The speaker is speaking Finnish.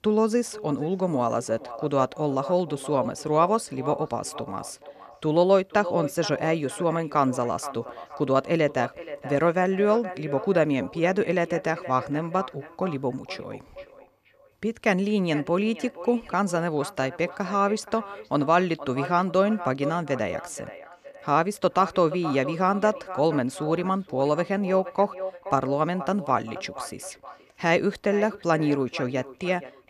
on ulkomuolaiset, kudat olla holdu Suomessa ruovos libo opastumas. Tuloloittah on se jo Suomen kansalastu, kudot eletäh verovälyol, libo kudamien piedu eletetäh vahnembat ukko libo muchoi. Pitkän linjan poliitikku, kansanevustai Pekka Haavisto, on vallittu vihandoin paginan Haavisto tahtoo viia vihandat kolmen suurimman puolovehen joukkoh parlamentan vallituksis. Häi yhtälläh planiiruitsio jättiä